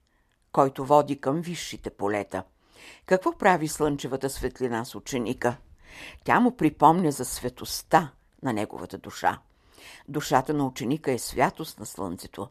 който води към висшите полета. Какво прави слънчевата светлина с ученика? Тя му припомня за светостта на неговата душа. Душата на ученика е святост на слънцето,